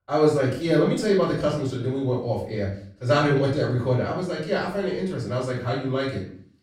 I was like, Yeah, let me tell you about the customer. So then we went off air because I didn't want that recorded. I was like, Yeah, I find it interesting. I was like, How you like it?